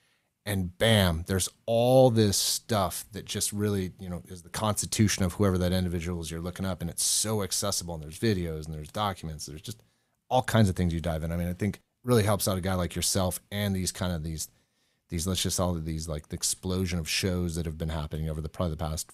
and bam, there's all this stuff that just really, you know, is the constitution of whoever that individual is you're looking up, and it's so accessible. And there's videos and there's documents, and there's just all kinds of things you dive in. I mean, I think it really helps out a guy like yourself and these kind of these, these let's just all of these like the explosion of shows that have been happening over the probably the past